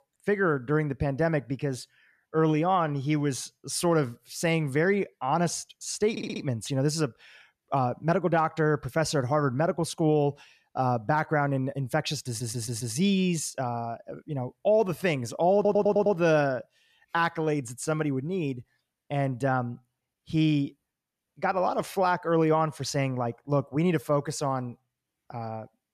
figure during the pandemic because Early on, he was sort of saying very honest statements. You know, this is a uh, medical doctor, professor at Harvard Medical School, uh, background in infectious disease, uh, you know, all the things, all the accolades that somebody would need. And um, he got a lot of flack early on for saying, like, look, we need to focus on uh,